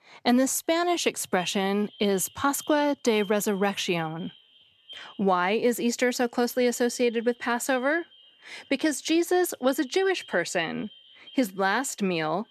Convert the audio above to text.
and the Spanish expression is Pascua de resurreccion. Why is Easter so closely associated with Passover? Because Jesus was a Jewish person. His last meal,